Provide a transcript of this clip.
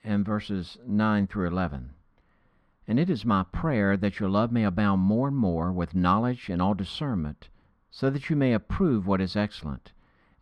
and verses 9 through 11. And it is my prayer that your love may abound more and more with knowledge and all discernment, so that you may approve what is excellent.